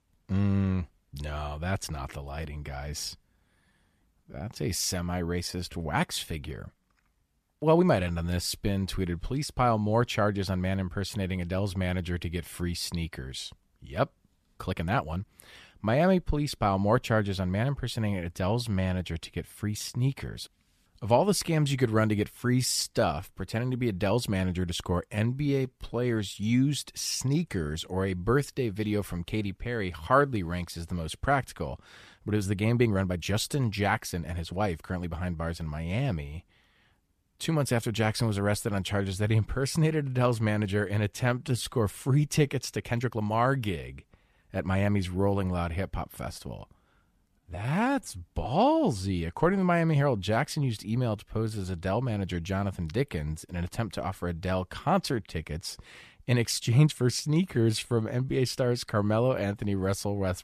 Mm no that's not the lighting guys that's a semi-racist wax figure well we might end on this spin tweeted police pile more charges on man impersonating adele's manager to get free sneakers yep click on that one miami police pile more charges on man impersonating adele's manager to get free sneakers of all the scams you could run to get free stuff, pretending to be Adele's manager to score NBA players' used sneakers or a birthday video from Katy Perry hardly ranks as the most practical. But it was the game being run by Justin Jackson and his wife, currently behind bars in Miami. Two months after Jackson was arrested on charges that he impersonated Adele's manager in an attempt to score free tickets to Kendrick Lamar gig at Miami's Rolling Loud Hip Hop Festival. That's ballsy. According to the Miami Herald, Jackson used email to pose as Adele manager Jonathan Dickens in an attempt to offer Adele concert tickets in exchange for sneakers from NBA stars Carmelo Anthony, Russell